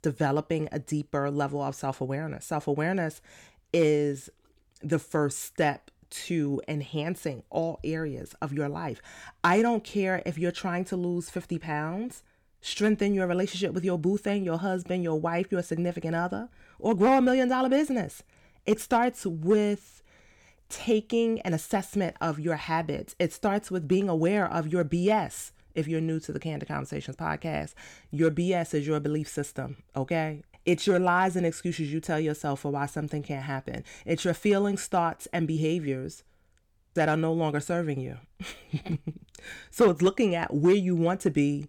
developing a deeper level of self awareness. Self awareness is the first step to enhancing all areas of your life. I don't care if you're trying to lose 50 pounds, strengthen your relationship with your boo thing, your husband, your wife, your significant other, or grow a million dollar business. It starts with taking an assessment of your habits, it starts with being aware of your BS if you're new to the candid conversations podcast your bs is your belief system okay it's your lies and excuses you tell yourself for why something can't happen it's your feelings thoughts and behaviors that are no longer serving you so it's looking at where you want to be